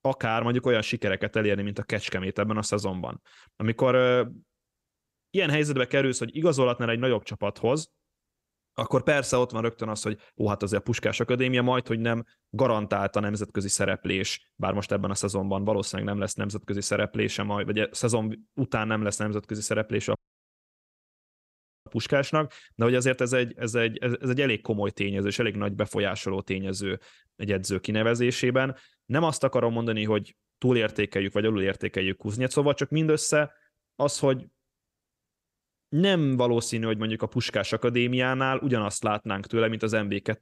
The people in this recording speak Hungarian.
akár mondjuk olyan sikereket elérni, mint a kecskemét ebben a szezonban. Amikor ilyen helyzetbe kerülsz, hogy igazolatnál egy nagyobb csapathoz, akkor persze ott van rögtön az, hogy ó, hát azért a Puskás Akadémia majd, hogy nem garantált a nemzetközi szereplés, bár most ebben a szezonban valószínűleg nem lesz nemzetközi szereplése, majd, vagy a szezon után nem lesz nemzetközi szereplése a Puskásnak, de hogy azért ez egy, ez egy, ez egy, elég komoly tényező, és elég nagy befolyásoló tényező egy edző kinevezésében. Nem azt akarom mondani, hogy túlértékeljük, vagy alulértékeljük Kuznyet, szóval csak mindössze az, hogy nem valószínű, hogy mondjuk a Puskás Akadémiánál ugyanazt látnánk tőle, mint az